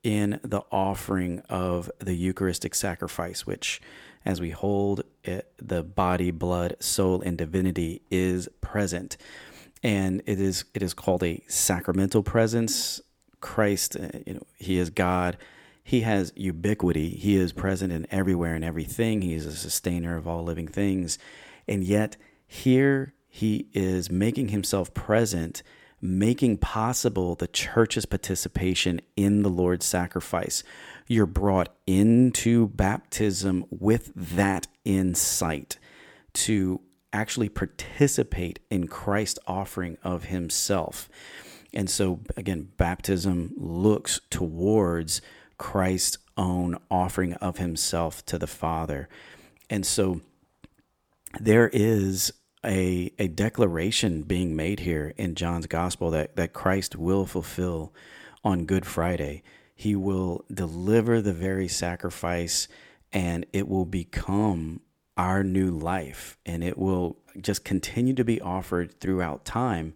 in the offering of the Eucharistic sacrifice, which, as we hold it, the body, blood, soul, and divinity is present. And it is, it is called a sacramental presence. Christ, you know, He is God. He has ubiquity. He is present in everywhere and everything. He is a sustainer of all living things. And yet, here he is making himself present, making possible the church's participation in the Lord's sacrifice. You're brought into baptism with that insight to actually participate in Christ's offering of himself. And so, again, baptism looks towards. Christ's own offering of himself to the Father. And so there is a, a declaration being made here in John's gospel that, that Christ will fulfill on Good Friday. He will deliver the very sacrifice and it will become our new life and it will just continue to be offered throughout time.